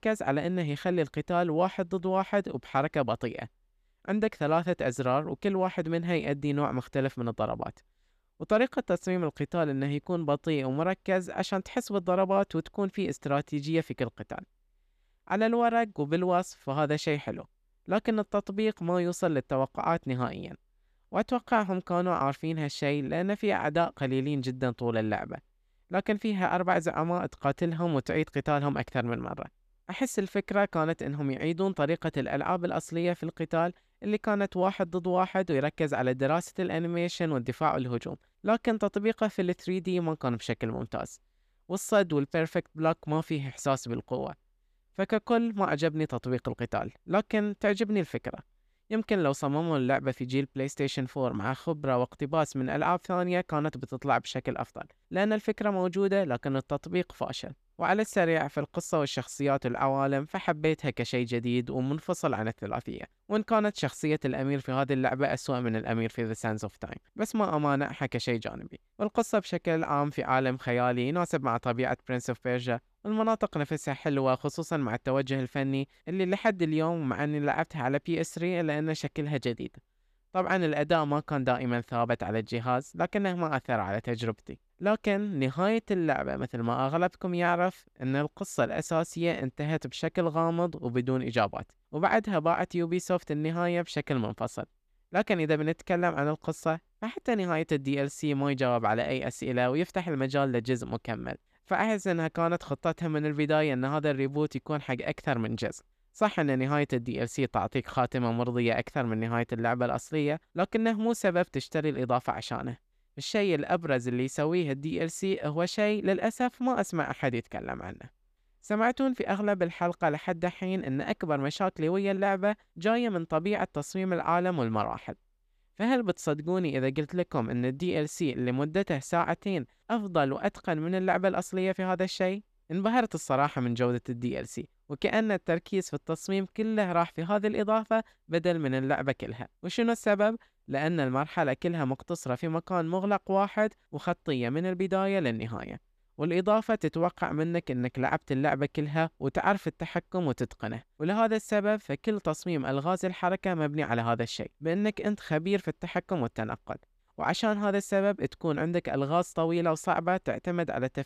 على إنه يخلي القتال واحد ضد واحد وبحركة بطيئة عندك ثلاثة أزرار وكل واحد منها يؤدي نوع مختلف من الضربات. وطريقة تصميم القتال انه يكون بطيء ومركز عشان تحس بالضربات وتكون في استراتيجية في كل قتال. على الورق وبالوصف فهذا شيء حلو، لكن التطبيق ما يوصل للتوقعات نهائيا. واتوقعهم كانوا عارفين هالشيء لان في اعداء قليلين جدا طول اللعبة. لكن فيها اربع زعماء تقاتلهم وتعيد قتالهم اكثر من مرة. احس الفكرة كانت انهم يعيدون طريقة الالعاب الاصلية في القتال اللي كانت واحد ضد واحد ويركز على دراسة الأنيميشن والدفاع والهجوم، لكن تطبيقه في الـ 3D ما كان بشكل ممتاز، والصد والـ perfect Block ما فيه إحساس بالقوة. فككل ما أعجبني تطبيق القتال، لكن تعجبني الفكرة. يمكن لو صمموا اللعبة في جيل بلاي ستيشن 4 مع خبرة واقتباس من ألعاب ثانية كانت بتطلع بشكل أفضل، لأن الفكرة موجودة لكن التطبيق فاشل. وعلى السريع في القصة والشخصيات والعوالم فحبيتها كشيء جديد ومنفصل عن الثلاثية وان كانت شخصية الامير في هذه اللعبة اسوأ من الامير في The Sands of Time بس ما امانعها كشيء جانبي والقصة بشكل عام في عالم خيالي يناسب مع طبيعة Prince of Persia المناطق نفسها حلوة خصوصا مع التوجه الفني اللي لحد اليوم مع اني لعبتها على PS3 الا شكلها جديد طبعا الاداء ما كان دائما ثابت على الجهاز لكنه ما اثر على تجربتي لكن نهاية اللعبة مثل ما اغلبكم يعرف ان القصة الاساسية انتهت بشكل غامض وبدون اجابات وبعدها باعت بي سوفت النهاية بشكل منفصل لكن اذا بنتكلم عن القصة حتى نهاية ال DLC ما يجاوب على اي اسئلة ويفتح المجال لجزء مكمل فاحس انها كانت خطتها من البداية ان هذا الريبوت يكون حق اكثر من جزء صح ان نهاية ال DLC تعطيك خاتمة مرضية اكثر من نهاية اللعبة الاصلية لكنه مو سبب تشتري الاضافة عشانه الشيء الأبرز اللي يسويه الدي إل سي هو شيء للأسف ما أسمع أحد يتكلم عنه. سمعتون في أغلب الحلقة لحد حين أن أكبر مشاكل ويا اللعبة جاية من طبيعة تصميم العالم والمراحل. فهل بتصدقوني إذا قلت لكم أن الدي إل سي اللي مدته ساعتين أفضل وأتقن من اللعبة الأصلية في هذا الشيء؟ انبهرت الصراحة من جودة الدي إل سي. وكأن التركيز في التصميم كله راح في هذه الإضافة بدل من اللعبة كلها وشنو السبب؟ لان المرحله كلها مقتصره في مكان مغلق واحد وخطيه من البدايه للنهايه والاضافه تتوقع منك انك لعبت اللعبه كلها وتعرف التحكم وتتقنه ولهذا السبب فكل تصميم الغاز الحركه مبني على هذا الشيء بانك انت خبير في التحكم والتنقل وعشان هذا السبب تكون عندك ألغاز طويلة وصعبة تعتمد على